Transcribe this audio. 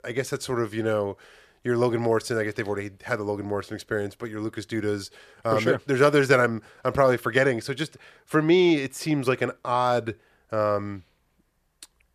I guess that's sort of, you know, your Logan Morrison. I guess they've already had the Logan Morrison experience, but your Lucas Dudas. Um, sure. there, there's others that I'm, I'm probably forgetting. So just for me, it seems like an odd, um,